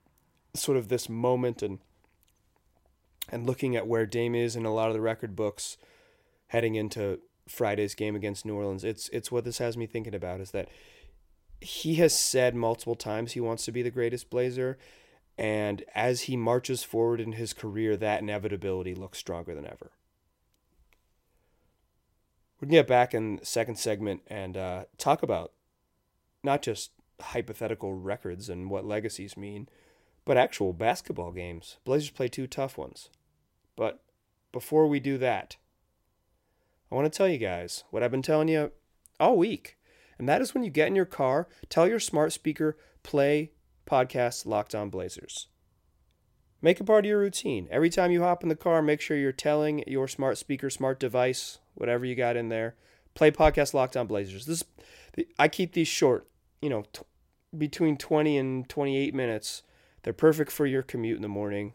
sort of this moment and and looking at where Dame is in a lot of the record books, heading into Friday's game against New Orleans. It's it's what this has me thinking about is that. He has said multiple times he wants to be the greatest Blazer. And as he marches forward in his career, that inevitability looks stronger than ever. We're going to get back in the second segment and uh, talk about not just hypothetical records and what legacies mean, but actual basketball games. Blazers play two tough ones. But before we do that, I want to tell you guys what I've been telling you all week. And that is when you get in your car, tell your smart speaker, play podcast lockdown blazers. Make it part of your routine. Every time you hop in the car, make sure you're telling your smart speaker, smart device, whatever you got in there, play podcast lockdown blazers. This, the, I keep these short, you know, t- between 20 and 28 minutes. They're perfect for your commute in the morning.